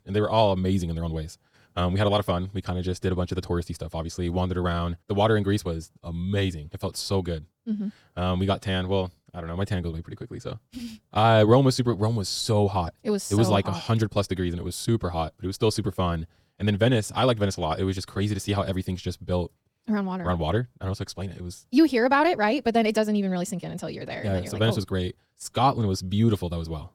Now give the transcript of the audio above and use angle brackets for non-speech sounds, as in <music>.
And they were all amazing in their own ways. Um, we had a lot of fun. We kind of just did a bunch of the touristy stuff. Obviously, wandered around. The water in Greece was amazing. It felt so good. Mm-hmm. Um, we got tan. Well, I don't know. My tan goes away pretty quickly. So, <laughs> uh, Rome was super. Rome was so hot. It was. It so was like a hundred plus degrees, and it was super hot. But it was still super fun. And then Venice. I liked Venice a lot. It was just crazy to see how everything's just built around water. Around water. I don't know how to explain it. It was you hear about it, right? But then it doesn't even really sink in until you're there. Yeah. And then you're so like, Venice oh. was great. Scotland was beautiful though as well.